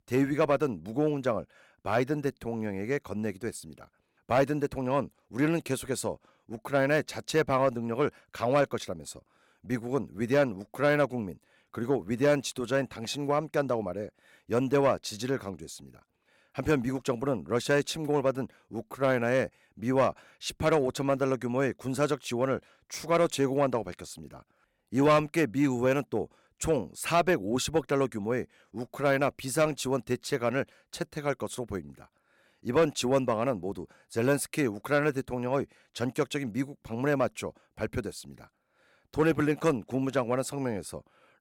대위가 받은 무공 훈장을 바이든 대통령에게 건네기도 했습니다. 바이든 대통령은 우리는 계속해서 우크라이나의 자체 방어 능력을 강화할 것이라면서 미국은 위대한 우크라이나 국민. 그리고 위대한 지도자인 당신과 함께한다고 말해 연대와 지지를 강조했습니다. 한편 미국 정부는 러시아의 침공을 받은 우크라이나에 미화 18억 5천만 달러 규모의 군사적 지원을 추가로 제공한다고 밝혔습니다. 이와 함께 미 의회는 또총 450억 달러 규모의 우크라이나 비상 지원 대책안을 채택할 것으로 보입니다. 이번 지원 방안은 모두 젤렌스키 우크라이나 대통령의 전격적인 미국 방문에 맞춰 발표됐습니다. 도널드 블링컨 국무장관은 성명에서